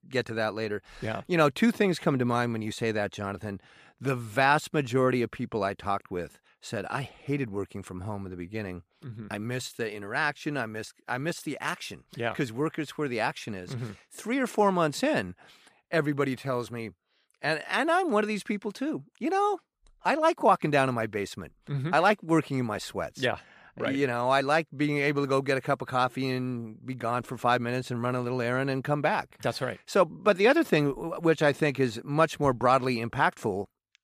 get to that later. Yeah, You know, two things come to mind when you say that, Jonathan. The vast majority of people I talked with said, I hated working from home in the beginning. Mm-hmm. I missed the interaction. I missed, I missed the action. Yeah. Because work is where the action is. Mm-hmm. Three or four months in, everybody tells me, and, and I'm one of these people too. You know, I like walking down in my basement. Mm-hmm. I like working in my sweats. Yeah. Right. You know, I like being able to go get a cup of coffee and be gone for five minutes and run a little errand and come back. That's right. So, but the other thing, which I think is much more broadly impactful